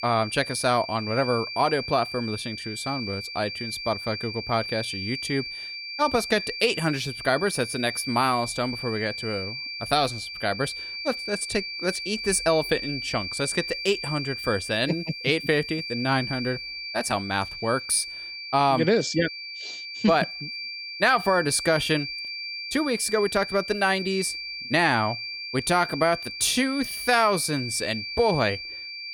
check us out on whatever audio platform you're listening to us iTunes, Spotify, Google Podcasts, or YouTube. Help us get to 800 subscribers. That's the next milestone before we get to a, a thousand subscribers. Let's let's take let's eat this elephant in chunks. Let's get to 800 first, then 850, then 900. That's how math works. Um, it is, yeah. but now for our discussion. Two weeks ago, we talked about the 90s. Now we talk about the 2000s. And boy,